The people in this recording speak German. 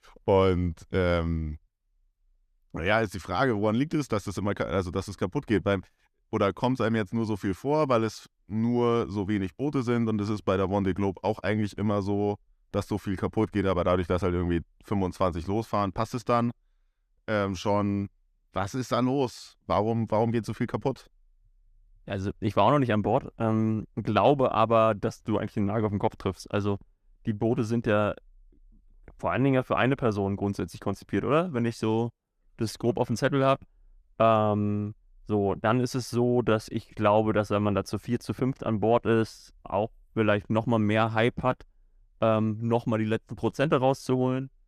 Und, ähm, naja, ist die Frage, woran liegt es, dass es, immer, also dass es kaputt geht? Beim, oder kommt es einem jetzt nur so viel vor, weil es nur so wenig Boote sind? Und es ist bei der One Day Globe auch eigentlich immer so, dass so viel kaputt geht, aber dadurch, dass halt irgendwie 25 losfahren, passt es dann ähm, schon. Was ist da los? Warum, warum geht so viel kaputt? Also, ich war auch noch nicht an Bord, ähm, glaube aber, dass du eigentlich den Nagel auf den Kopf triffst. Also, die Boote sind ja vor allen Dingen ja für eine Person grundsätzlich konzipiert, oder? Wenn ich so. Das grob auf dem Zettel, habe. Ähm, so, dann ist es so, dass ich glaube, dass wenn man da zu 4 zu 5 an Bord ist, auch vielleicht nochmal mehr Hype hat, ähm, nochmal die letzten Prozente rauszuholen,